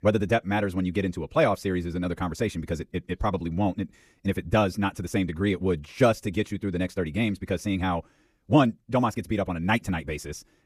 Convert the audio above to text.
Whether the depth matters when you get into a playoff series is another conversation because it it, it probably won't, and, it, and if it does, not to the same degree it would just to get you through the next thirty games. Because seeing how one Domas gets beat up on a night-to-night basis,